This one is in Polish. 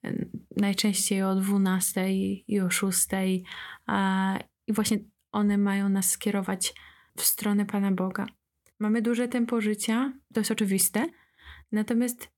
najczęściej o 12 i o 6, a i właśnie one mają nas skierować w stronę Pana Boga. Mamy duże tempo życia, to jest oczywiste. Natomiast